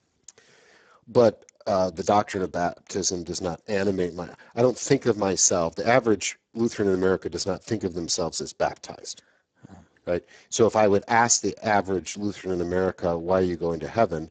but. Uh, the doctrine of baptism does not animate my. I don't think of myself. The average Lutheran in America does not think of themselves as baptized, huh. right? So if I would ask the average Lutheran in America, "Why are you going to heaven?"